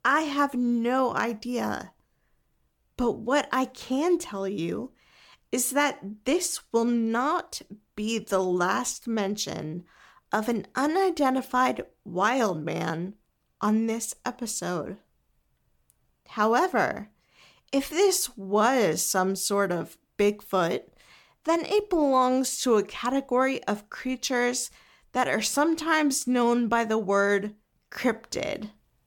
I have no idea. But what I can tell you is that this will not be the last mention of an unidentified wild man on this episode. However, if this was some sort of Bigfoot, then it belongs to a category of creatures that are sometimes known by the word cryptid.